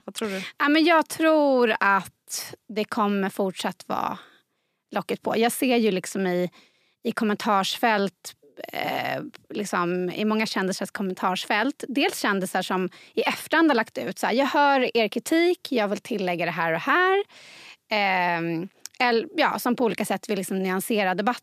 vad tror du? Ja, men jag tror att det kommer fortsätta vara locket på. Jag ser ju liksom i, i kommentarsfält, eh, liksom, i många kändisars kommentarsfält. Dels kändisar som i efterhand har lagt ut så här. Jag hör er kritik, jag vill tillägga det här och här. Eh, eller ja, som på olika sätt vill liksom nyansera